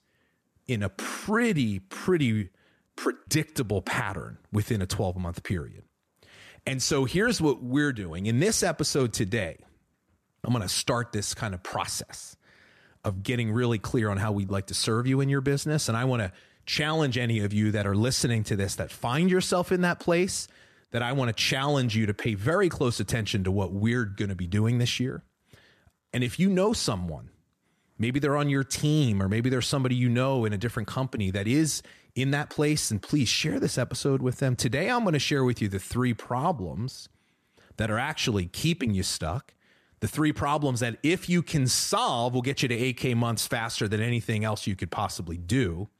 in a pretty, pretty predictable pattern within a 12 month period. And so here's what we're doing in this episode today. I'm going to start this kind of process of getting really clear on how we'd like to serve you in your business and I want to challenge any of you that are listening to this that find yourself in that place that I want to challenge you to pay very close attention to what we're going to be doing this year. And if you know someone, maybe they're on your team or maybe there's somebody you know in a different company that is in that place and please share this episode with them. Today I'm going to share with you the three problems that are actually keeping you stuck. The three problems that, if you can solve, will get you to 8K months faster than anything else you could possibly do.